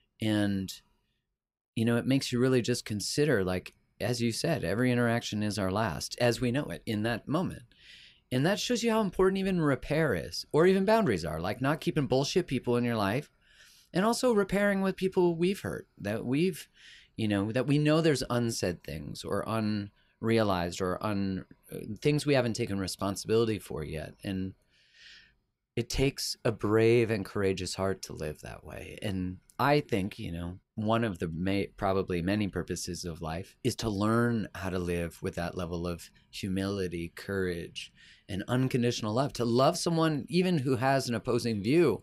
and you know it makes you really just consider like as you said, every interaction is our last as we know it in that moment, and that shows you how important even repair is or even boundaries are, like not keeping bullshit people in your life and also repairing with people we've hurt that we've you know that we know there's unsaid things or unrealized or un things we haven't taken responsibility for yet and it takes a brave and courageous heart to live that way and i think you know one of the may, probably many purposes of life is to learn how to live with that level of humility, courage, and unconditional love. To love someone, even who has an opposing view,